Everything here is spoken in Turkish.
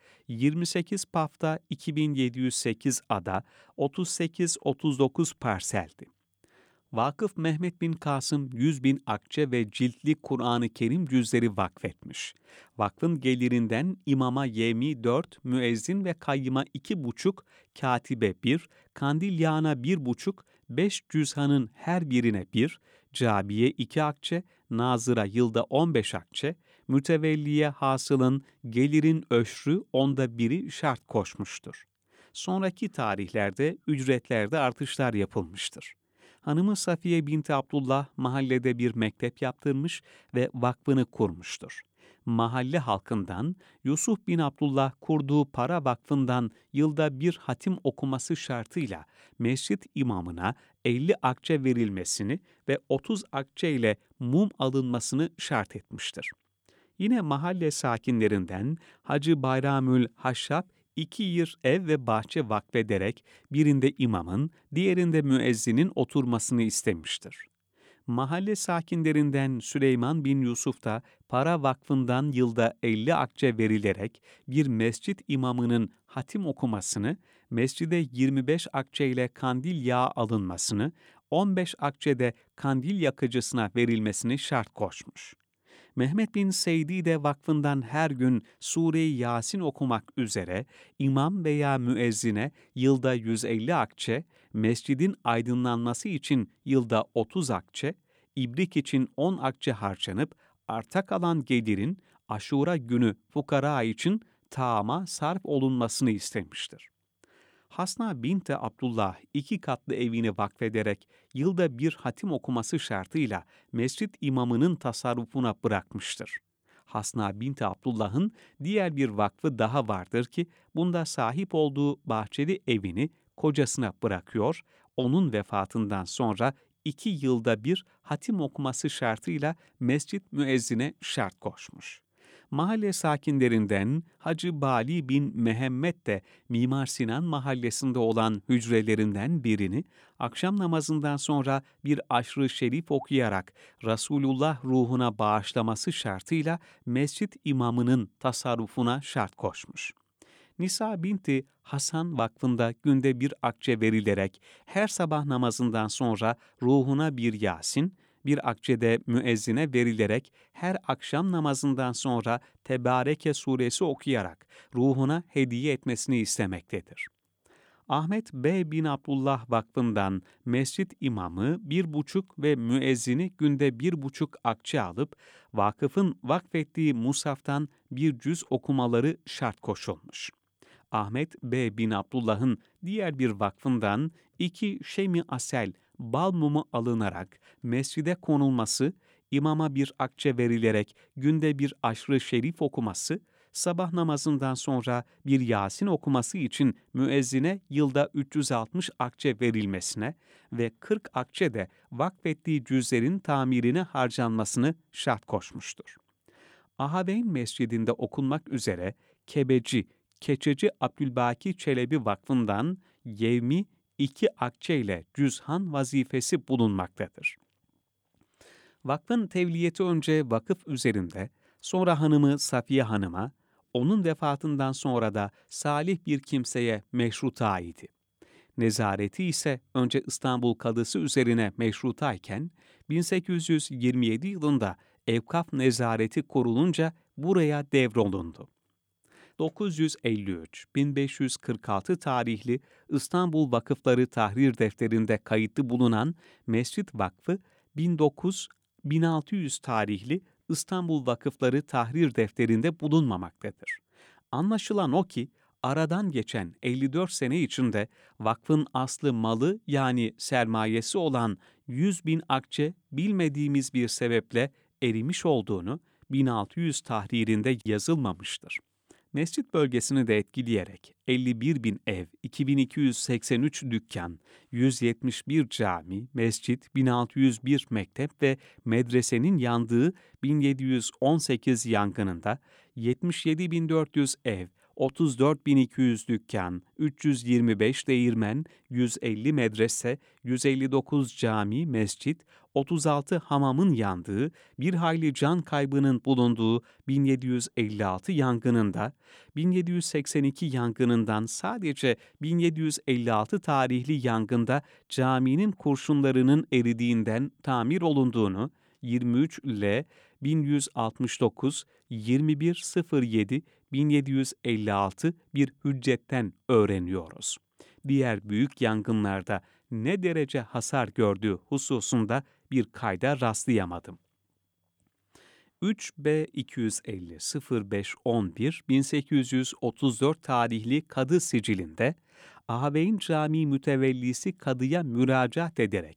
28 pafta 2708 ada 38 39 parseldi. Vakıf Mehmet bin Kasım 100 bin akçe ve ciltli Kur'an-ı Kerim cüzleri vakfetmiş. Vakfın gelirinden imama yemi 4, müezzin ve kayyıma 2,5, katibe 1, kandil yağına 1,5, 5 cüzhanın her birine 1, cabiye 2 akçe, nazıra yılda 15 akçe, mütevelliye hasılın gelirin öşrü onda biri şart koşmuştur. Sonraki tarihlerde ücretlerde artışlar yapılmıştır hanımı Safiye binti Abdullah mahallede bir mektep yaptırmış ve vakfını kurmuştur. Mahalle halkından Yusuf bin Abdullah kurduğu para vakfından yılda bir hatim okuması şartıyla meşhit imamına 50 akçe verilmesini ve 30 akçe ile mum alınmasını şart etmiştir. Yine mahalle sakinlerinden Hacı Bayramül Haşap, 2 yıl ev ve bahçe vakfederek birinde imamın diğerinde müezzinin oturmasını istemiştir. Mahalle sakinlerinden Süleyman bin Yusuf da para vakfından yılda 50 akçe verilerek bir mescit imamının hatim okumasını, mescide 25 akçe ile kandil yağı alınmasını, 15 akçede kandil yakıcısına verilmesini şart koşmuş. Mehmet bin Seydi de vakfından her gün Sure-i Yasin okumak üzere imam veya müezzine yılda 150 akçe, mescidin aydınlanması için yılda 30 akçe, ibrik için 10 akçe harcanıp, arta kalan gelirin aşura günü fukara için taama sarp olunmasını istemiştir. Hasna Binte Abdullah iki katlı evini vakfederek yılda bir hatim okuması şartıyla mescit imamının tasarrufuna bırakmıştır. Hasna Binte Abdullah'ın diğer bir vakfı daha vardır ki bunda sahip olduğu bahçeli evini kocasına bırakıyor, onun vefatından sonra iki yılda bir hatim okuması şartıyla mescit müezzine şart koşmuş mahalle sakinlerinden Hacı Bali bin Mehmet de Mimar Sinan mahallesinde olan hücrelerinden birini akşam namazından sonra bir aşrı şerif okuyarak Resulullah ruhuna bağışlaması şartıyla mescit imamının tasarrufuna şart koşmuş. Nisa binti Hasan Vakfı'nda günde bir akçe verilerek her sabah namazından sonra ruhuna bir Yasin, bir akçede müezzine verilerek her akşam namazından sonra Tebareke suresi okuyarak ruhuna hediye etmesini istemektedir. Ahmet B. bin Abdullah Vakfı'ndan mescit imamı bir buçuk ve müezzini günde bir buçuk akçe alıp vakıfın vakfettiği musaftan bir cüz okumaları şart koşulmuş. Ahmet B. bin Abdullah'ın diğer bir vakfından İki Şemi Asel bal mumu alınarak mescide konulması, imama bir akçe verilerek günde bir aşrı şerif okuması, sabah namazından sonra bir Yasin okuması için müezzine yılda 360 akçe verilmesine ve 40 akçe de vakfettiği cüzlerin tamirine harcanmasını şart koşmuştur. Ahabeyin mescidinde okunmak üzere Kebeci, Keçeci Abdülbaki Çelebi Vakfı'ndan Yevmi, iki akçe ile cüzhan vazifesi bulunmaktadır. Vakfın tevliyeti önce vakıf üzerinde, sonra hanımı Safiye Hanım'a, onun vefatından sonra da salih bir kimseye meşruta idi. Nezareti ise önce İstanbul Kadısı üzerine meşruta 1827 yılında Evkaf Nezareti kurulunca buraya devrolundu. 953-1546 tarihli İstanbul Vakıfları Tahrir Defterinde kayıtlı bulunan Mescid Vakfı, 1900-1600 tarihli İstanbul Vakıfları Tahrir Defterinde bulunmamaktadır. Anlaşılan o ki, aradan geçen 54 sene içinde vakfın aslı malı yani sermayesi olan 100.000 akçe bilmediğimiz bir sebeple erimiş olduğunu 1600 tahririnde yazılmamıştır. Mescit bölgesini de etkileyerek 51 bin ev, 2283 dükkan, 171 cami, mescit, 1601 mektep ve medresenin yandığı 1718 yangınında 77.400 ev, 34200 dükkan, 325 değirmen, 150 medrese, 159 cami, mescit, 36 hamamın yandığı, bir hayli can kaybının bulunduğu 1756 yangınında, 1782 yangınından sadece 1756 tarihli yangında caminin kurşunlarının eridiğinden tamir olunduğunu 23 L 1169 2107 1756 bir hüccetten öğreniyoruz Diğer büyük yangınlarda ne derece hasar gördüğü hususunda bir kayda rastlayamadım 3B250 0511 1834 tarihli kadı sicilinde Ahabe'nin cami mütevellisi kadıya müracaat